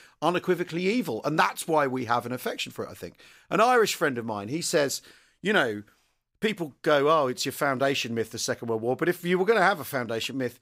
unequivocally evil, and that's why we have an affection for it. I think an Irish friend of mine, he says, you know. People go, oh, it's your foundation myth—the Second World War. But if you were going to have a foundation myth,